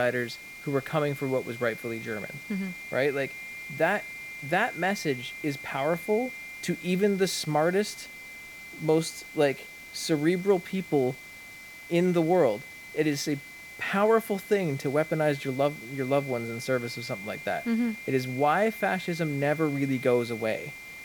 who were coming for what was rightfully german mm-hmm. right like that that message is powerful to even the smartest most like cerebral people in the world, it is a powerful thing to weaponize your love your loved ones in service of something like that. Mm-hmm. It is why fascism never really goes away.